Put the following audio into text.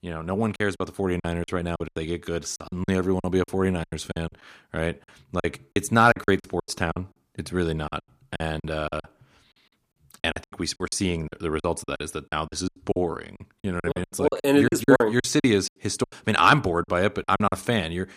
you know no one cares about the 49ers right now but if they get good suddenly everyone will be a 49ers fan right like it's not a great sports town it's really not and uh, and i think we're seeing the results of that is that now this is boring you know what yeah. i mean it's well, like it your city is historic i mean i'm bored by it but i'm not a fan you're,